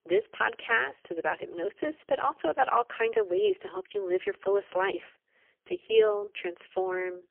This podcast is about hypnosis, but also about all kinds of ways to help you live your fullest life, to heal, transform,